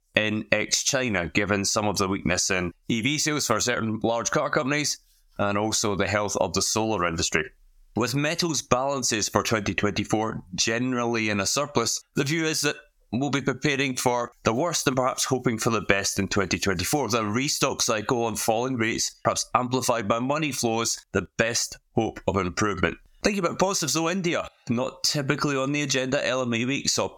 in ex China, given some of the weakness in EV sales for certain large car companies and also the health of the solar industry. With metals' balances for 2024 generally in a surplus, the view is that. We'll be preparing for the worst and perhaps hoping for the best in 2024. The restock cycle on falling rates, perhaps amplified by money flows, the best hope of improvement. Think about positives though, India. Not typically on the agenda, LME week saw